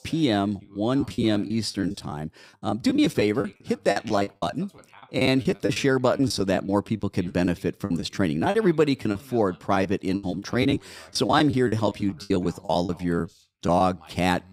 p.m., 1 p.m. Eastern time. Um, do me a favor, hit that like button and hit the share button so that more people can benefit from this training. Not everybody can afford private in-home training. So I'm here to help you deal with all of your Dog, cat,